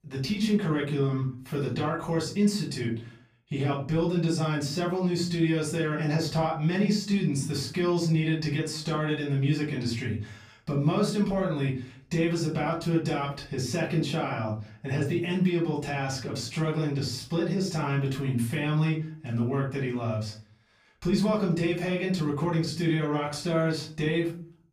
the teaching curriculum for the Dark Horse Institute. He helped build and design several new studios there and has taught many students the skills needed to get started in the music industry. But most importantly, Dave is about to adopt his second child and has the enviable task of struggling to split his time between family and the work that he loves. Please welcome Dave Hagen to Recording Studio Rockstars. Dave,